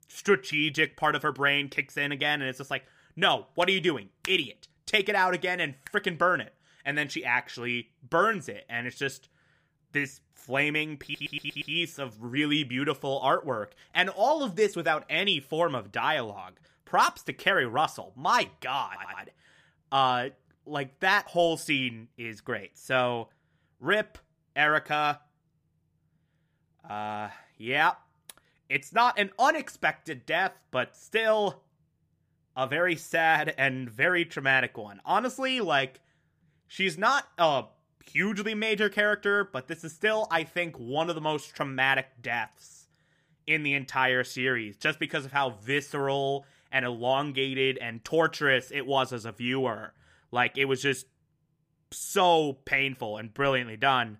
Strategic part of her brain kicks in again. And it's just like. No, what are you doing? Idiot. Take it out again and frickin' burn it. And then she actually burns it, and it's just this flaming piece of really beautiful artwork. And all of this without any form of dialogue. Props to Carrie Russell. My god. Uh like that whole scene is great. So. Rip, Erica. Uh, yeah. It's not an unexpected death, but still a very sad and very traumatic one honestly like she's not a hugely major character but this is still i think one of the most traumatic deaths in the entire series just because of how visceral and elongated and torturous it was as a viewer like it was just so painful and brilliantly done